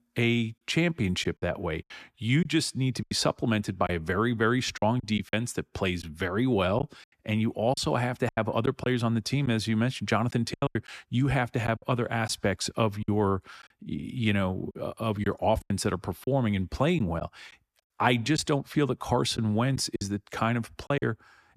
a championship that way you just need to be supplemented by a very very strong defense that plays very well and you also have to have other players on the team as you mentioned jonathan taylor you have to have other aspects of your you know of your offense that are performing and playing well i just don't feel that carson wentz is the kind of player